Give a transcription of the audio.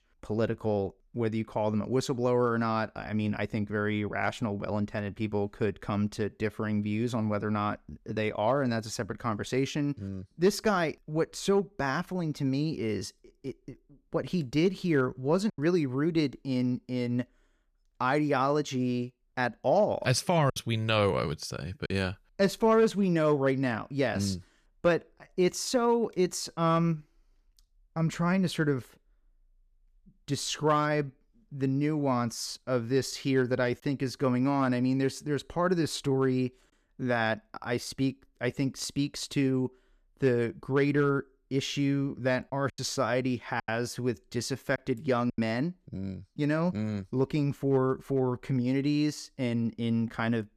Political, whether you call them a whistleblower or not, I mean, I think very rational, well-intended people could come to differing views on whether or not they are, and that's a separate conversation. Mm. This guy, what's so baffling to me is it, it, what he did here wasn't really rooted in in ideology at all, as far as we know. I would say, but yeah, as far as we know right now, yes. Mm. But it's so it's um I'm trying to sort of describe the nuance of this here that I think is going on. I mean there's there's part of this story that I speak I think speaks to the greater issue that our society has with disaffected young men. Mm. You know, mm. looking for for communities in in kind of